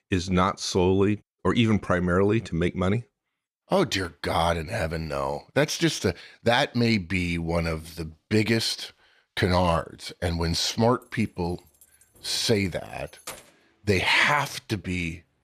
is not solely or even primarily to make money? Oh, dear God in heaven, no. That's just a, that may be one of the biggest canards. And when smart people say that, they have to be